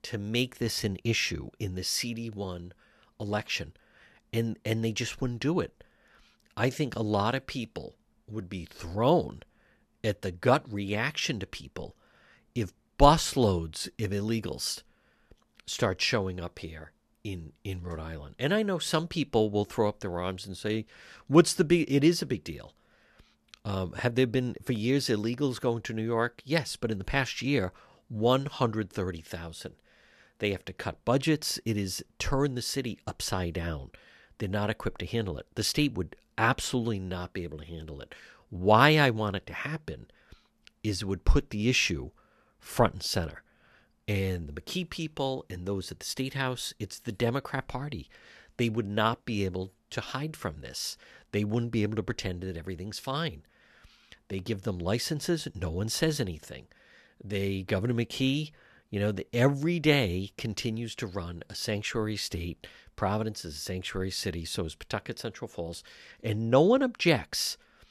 to make this an issue in the CD1 election, and, and they just wouldn't do it. I think a lot of people would be thrown at the gut reaction to people if busloads of illegals start showing up here in in Rhode Island. And I know some people will throw up their arms and say, "What's the big?" It is a big deal. Um, have there been for years illegals going to New York? Yes, but in the past year. 130,000. They have to cut budgets. It is turn the city upside down. They're not equipped to handle it. The state would absolutely not be able to handle it. Why I want it to happen is it would put the issue front and center. And the McKee people and those at the state house, it's the Democrat Party. They would not be able to hide from this. They wouldn't be able to pretend that everything's fine. They give them licenses, no one says anything. The Governor McKee, you know, the every day continues to run a sanctuary state. Providence is a sanctuary city, so is Pawtucket Central Falls. And no one objects,